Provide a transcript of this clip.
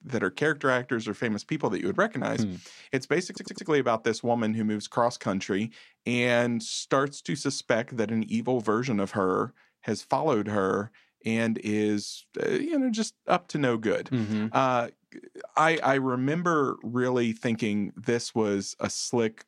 that are character actors or famous people that you would recognize. Mm-hmm. It's basically about this woman who moves cross country and starts to suspect that an evil version of her has followed her and is uh, you know just up to no good. Mm-hmm. Uh, I, I remember really thinking this was a slick